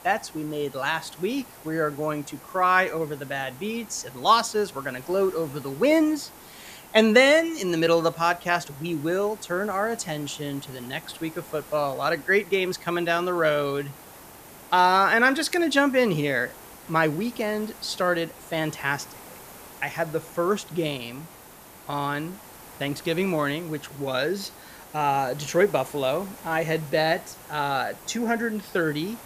bets we made last week. We are going to cry over the bad beats and losses. We're going to gloat over the wins. And then, in the middle of the podcast, we will turn our attention to the next week of football. A lot of great games coming down the road. Uh, and I'm just going to jump in here. My weekend started fantastically i had the first game on thanksgiving morning which was uh, detroit buffalo i had bet uh, 230